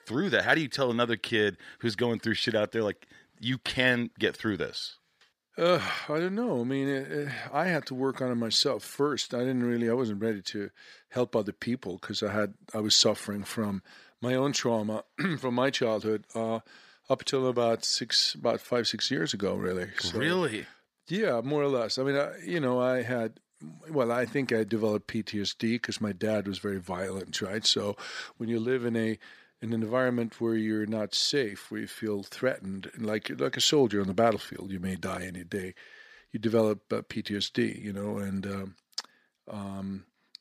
through that? How do you tell another kid who's going through shit out there like? You can get through this? Uh, I don't know. I mean, it, it, I had to work on it myself first. I didn't really, I wasn't ready to help other people because I had, I was suffering from my own trauma from my childhood uh, up till about six, about five, six years ago, really. So, really? Yeah, more or less. I mean, I, you know, I had, well, I think I developed PTSD because my dad was very violent, right? So when you live in a, in an environment where you're not safe, where you feel threatened, and like like a soldier on the battlefield, you may die any day. You develop uh, PTSD, you know. And uh, um,